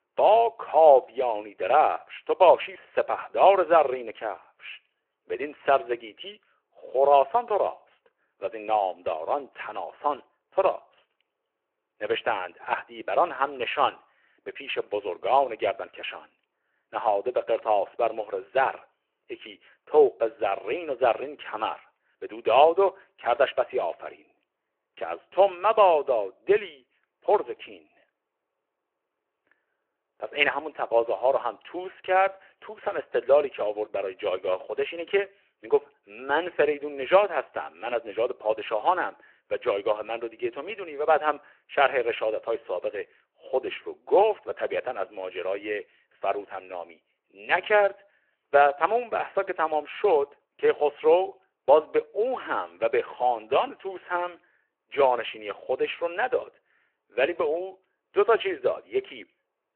با کاویانی درفش تو باشی سپهدار زرین کفش بدین سرزگیتی خراسان تو راست و از این نامداران تناسان تو راست نبشتند احدی بران هم نشان به پیش بزرگان گردن کشان نهاده به قرتاس بر مهر زر یکی توق زرین و زرین کمر به دو داد و کردش بسی آفرین که از تو مبادا دلی پرز کین پس این همون تقاضاها ها رو هم توس کرد توس هم استدلالی که آورد برای جایگاه خودش اینه که میگفت من فریدون نجات هستم من از نجات پادشاهانم و جایگاه من رو دیگه تو میدونی و بعد هم شرح رشادت های سابق خودش رو گفت و طبیعتا از ماجرای فروت هم نامی نکرد و تمام بحثا که تمام شد که خسرو باز به او هم و به خاندان توس هم جانشینی خودش رو نداد ولی به او دو تا چیز داد یکی